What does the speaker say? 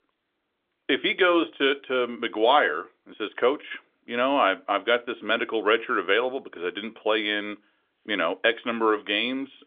If he goes to, to McGuire and says, Coach, you know, I've, I've got this medical redshirt available because I didn't play in, you know, X number of games.